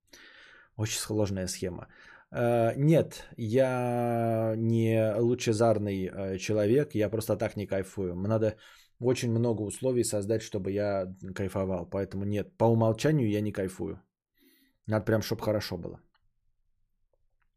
Очень сложная схема. Нет, я не лучезарный человек. Я просто так не кайфую. Мне надо очень много условий создать, чтобы я кайфовал. Поэтому нет, по умолчанию я не кайфую. Надо прям, чтобы хорошо было.